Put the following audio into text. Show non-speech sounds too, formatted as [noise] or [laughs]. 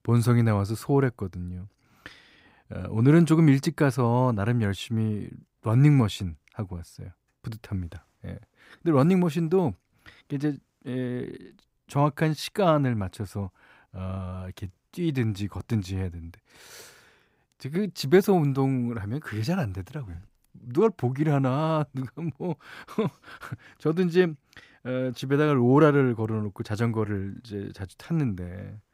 본성이 나와서 소홀했거든요. 어, 오늘은 조금 일찍 가서 나름 열심히 런닝머신 하고 왔어요. 뿌듯합니다. 예. 근데 런닝머신도 예, 정확한 시간을 맞춰서 어, 이렇게 뛰든지 걷든지 해야 되는데 그 집에서 운동을 하면 그게 잘안 되더라고요 누가 보기라 하나 누가 뭐 [laughs] 저든지 집에다가 로라를 걸어놓고 자전거를 이제 자주 탔는데